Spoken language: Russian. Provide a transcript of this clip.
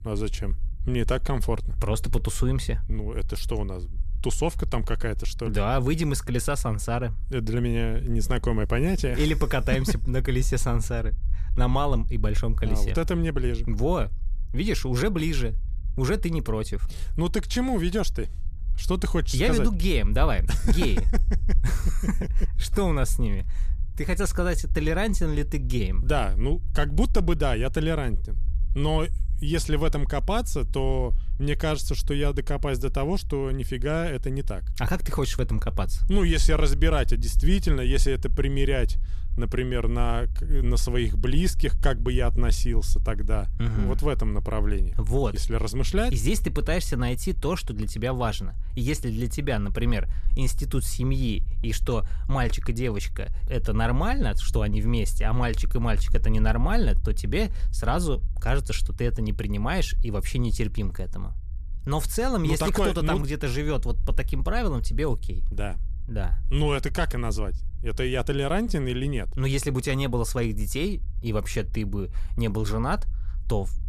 а зачем? Мне так комфортно. Просто потусуемся. Ну, это что у нас? тусовка там какая-то, что ли? Да, выйдем из колеса сансары. Это для меня незнакомое понятие. Или покатаемся на колесе сансары. На малом и большом колесе. А, вот это мне ближе. Во, видишь, уже ближе. Уже ты не против. Ну ты к чему ведешь ты? Что ты хочешь я сказать? Я веду геем, давай. Геи. Что у нас с ними? Ты хотел сказать, толерантен ли ты гейм? Да, ну как будто бы да, я толерантен. Но если в этом копаться, то мне кажется, что я докопаюсь до того, что нифига это не так. А как ты хочешь в этом копаться? Ну, если разбирать, а действительно, если это примерять, например, на, на своих близких, как бы я относился тогда, угу. вот в этом направлении. Вот. Если размышлять. И здесь ты пытаешься найти то, что для тебя важно. И если для тебя, например, институт семьи и что мальчик и девочка это нормально, что они вместе, а мальчик и мальчик это ненормально, то тебе сразу кажется, что ты это не не принимаешь и вообще не терпим к этому. Но в целом, ну, если такое, кто-то ну, там где-то живет вот по таким правилам, тебе окей. Да. Да. Ну это как и назвать? Это я толерантен или нет? Но если бы у тебя не было своих детей и вообще ты бы не был женат, то